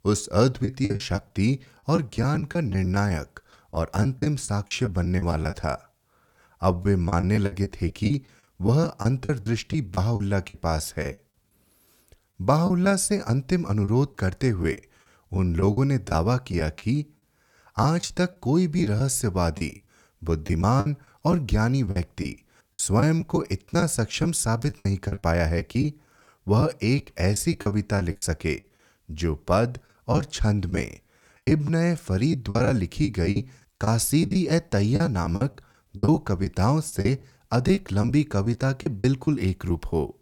उस अद्वितीय शक्ति और ज्ञान का निर्णायक और अंतिम साक्ष्य बनने वाला था अब वे मानने लगे थे कि वह अंतर्दृष्टि बाहउल्लाह के पास है बाहुल्ला से अंतिम अनुरोध करते हुए उन लोगों ने दावा किया कि आज तक कोई भी रहस्यवादी बुद्धिमान और ज्ञानी व्यक्ति स्वयं को इतना सक्षम साबित नहीं कर पाया है कि वह एक ऐसी कविता लिख सके जो पद और छंद में इब्न फ़रीद द्वारा लिखी गई कासीदी ए तैया नामक दो कविताओं से अधिक लंबी कविता के बिल्कुल एक रूप हो